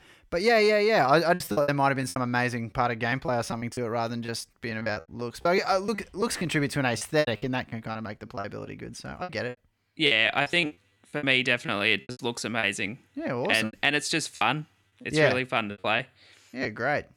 but yeah, yeah, yeah. I, I just thought there might have been some amazing part of gameplay or something to it rather than just being about looks. But uh, look, looks contribute to an aesthetic, and that can kind of make the playability good. So I get it. Yeah, I think. For me definitely, it just looks amazing. Yeah, awesome. And, and it's just fun. It's yeah. really fun to play. Yeah, great.